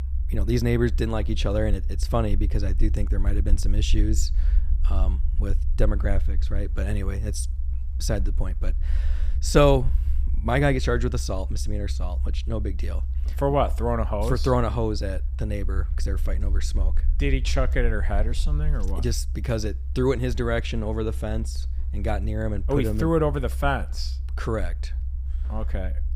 you know, these neighbors didn't like each other, and it, it's funny because I do think there might have been some issues um, with demographics, right? But anyway, it's beside the point but so my guy gets charged with assault misdemeanor assault which no big deal for what throwing a hose for throwing a hose at the neighbor because they were fighting over smoke did he chuck it at her head or something or just, what just because it threw it in his direction over the fence and got near him and oh, put He him threw in, it over the fence correct okay